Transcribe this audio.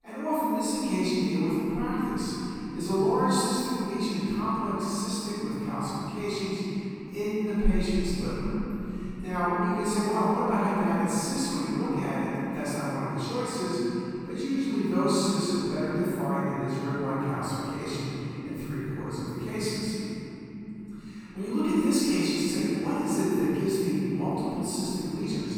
and often this is a case you deal with in practice. There's a large cystic lesion, complex cystic with calcifications in the patient's liver. Now, you could say, well, what about hydatid cysts when you look at it? That's not one of the choices, but usually those cysts are better defined and there's rim like calcification in three quarters of the cases. When you look at this case, you say, What is it that gives me multiple cystic lesions?